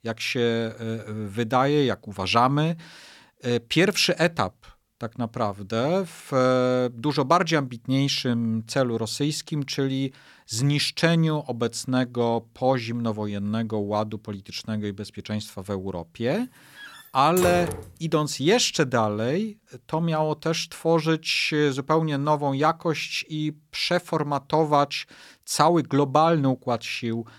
jak się wydaje, jak uważamy, pierwszy etap tak naprawdę w dużo bardziej ambitniejszym celu rosyjskim czyli Zniszczeniu obecnego poziomu nowojennego ładu politycznego i bezpieczeństwa w Europie. Ale idąc jeszcze dalej, to miało też tworzyć zupełnie nową jakość i przeformatować cały globalny układ sił